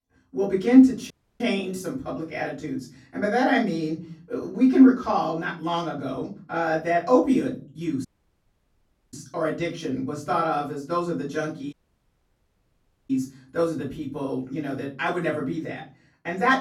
will begin to change some public attitudes. And by that I mean, we can recall not long ago uh, that opioid use or addiction was thought of as those are the junkies, those are the people, you know, that I would never be that. And that